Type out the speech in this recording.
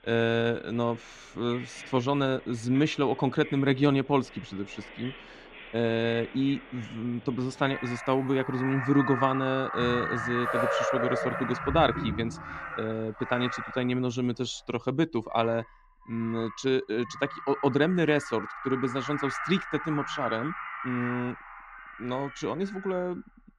stworzone z myślą o konkretnym regionie Polski przede wszystkim? I to zostałoby, jak rozumiem, wyrugowane z tego przyszłego resortu gospodarki. Więc pytanie, czy tutaj nie mnożymy też trochę bytów, ale czy, czy taki odrębny resort, który by zarządzał stricte tym obszarem, no, czy on jest w ogóle